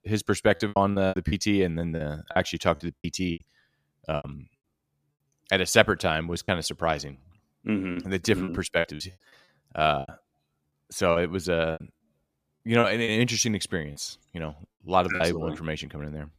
his perspective on the, the PT and then the actually talked to the PT, um, at a separate time was kind of surprising mm-hmm. the different mm-hmm. perspectives. Uh, so it was, uh, you know, an, an interesting experience, you know, a lot of valuable Excellent. information coming in there.